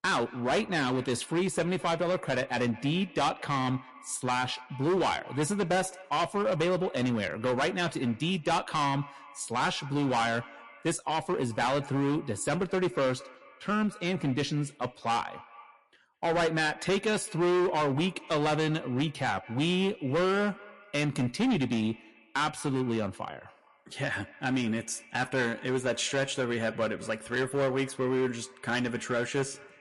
out right now with this free $75 credit at indeed.com slash Bluewire. This is the best offer available anywhere. Go right now to indeed.com slash Bluewire. This offer is valid through December 31st. Terms and conditions apply. All right, Matt. Take us through our week eleven recap. We were and continue to be absolutely on fire. Yeah, I mean, it's after it was that stretch that we had, but it was like three or four weeks where we were just kind of atrocious.